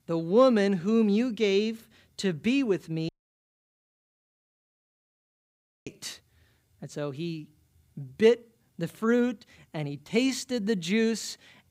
the woman whom you gave to be with me ate and so he bit the fruit and he tasted the juice